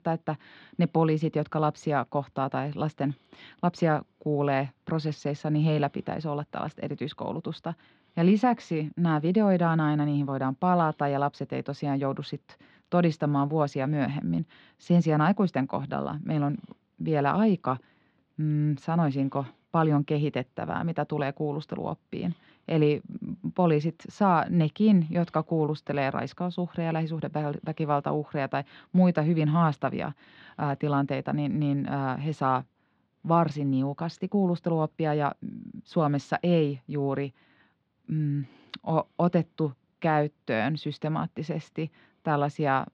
että ne poliisit, jotka lapsia kohtaa tai lasten, lapsia kuulee prosesseissa, niin heillä pitäisi olla tällaista erityiskoulutusta. Ja lisäksi nämä videoidaan aina, niihin voidaan palata ja lapset ei tosiaan joudu sit todistamaan vuosia myöhemmin. Sen sijaan aikuisten kohdalla meillä on vielä aika, mm, sanoisinko, paljon kehitettävää, mitä tulee kuulusteluoppiin. Eli poliisit saa nekin, jotka kuulustelee raiskausuhreja, lähisuhdeväkivaltauhreja tai muita hyvin haastavia tilanteita, niin he saa varsin niukasti kuulusteluoppia. Ja Suomessa ei juuri mm, ole otettu käyttöön systemaattisesti tällaisia